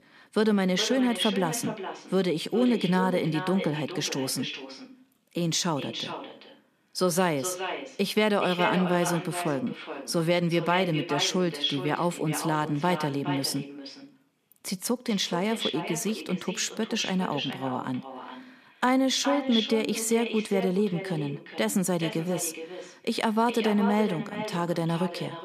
würde meine Schönheit verblassen, würde ich ohne Gnade in die Dunkelheit gestoßen. Ihn schauderte. So sei es. Ich werde Eure Anweisung befolgen. So werden wir beide mit der Schuld, die wir auf uns laden, weiterleben müssen. Sie zog den Schleier vor ihr Gesicht und hob spöttisch eine Augenbraue an. Eine Schuld, mit der ich sehr gut werde leben können, dessen sei dir gewiss. Ich erwarte deine Meldung am Tage deiner Rückkehr.